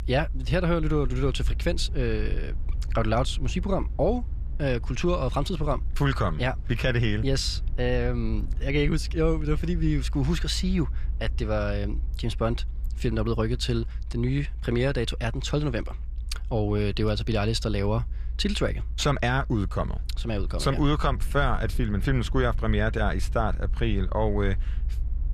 ja, det her, der hører du du til frekvens. Radio øh, Louds musikprogram og... Kultur- og fremtidsprogram. Fuldkommen. Ja. Vi kan det hele. Yes. Uh, jeg kan ikke huske. Jo, det var, fordi vi skulle huske at sige, at det var uh, James Bond-filmen, der blev rykket til den nye premiere er 18-12. november. Og uh, det var altså Billie Eilish, der laver titeltracket. Som er udkommet. Som er udkommet, Som ja. udkom før, at filmen filmen skulle jo have premiere der i start af april. Og uh, f-